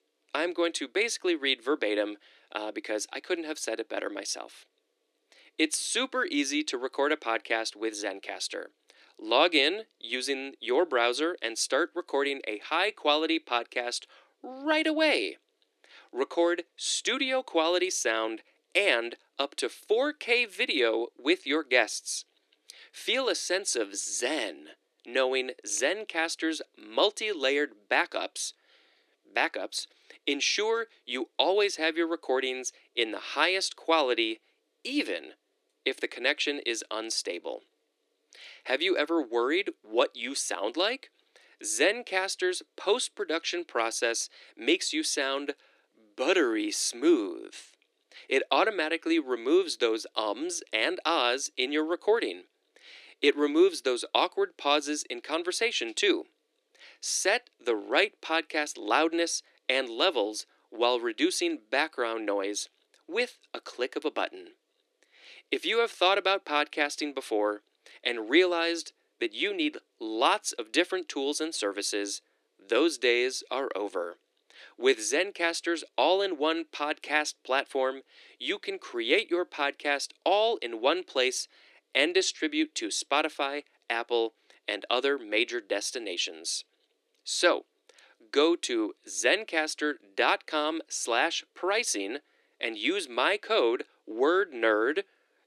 I'm going to basically read verbatim uh, because I couldn't have said it better myself. It's super easy to record a podcast with Zencaster. Log in using your browser and start recording a high quality podcast right away. Record studio quality sound and up to 4K video with your guests feel a sense of zen knowing Zencaster's multi-layered backups backups ensure you always have your recordings in the highest quality even if the connection is unstable have you ever worried what you sound like Zencaster's post-production process makes you sound buttery smooth it automatically removes those ums and ahs in your recording. It removes those awkward pauses in conversation, too. Set the right podcast loudness and levels while reducing background noise with a click of a button. If you have thought about podcasting before and realized that you need lots of different tools and services, those days are over. With Zencaster's all-in-one podcast platform, you can create your podcast all in one place and distribute to Spotify, Apple, and other major destinations. So, go to zencaster.com/pricing and use my code wordnerd,